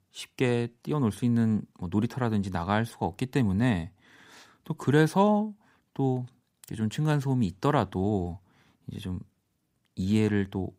쉽게 뛰어놀 수 있는 뭐 놀이터라든지 나갈 수가 없기 때문에, 또 그래서, 또, 이게 좀 층간소음이 있더라도, 이제 좀, 이해를 또